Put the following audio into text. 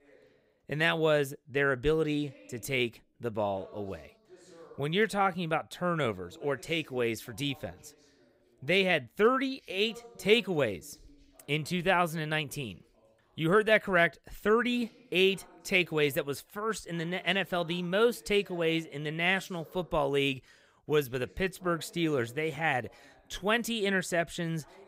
and that was their ability to take the ball away when you're talking about turnovers or takeaways for defense they had 38 takeaways in 2019 you heard that correct 38 Takeaways that was first in the NFL, the most takeaways in the National Football League was by the Pittsburgh Steelers. They had 20 interceptions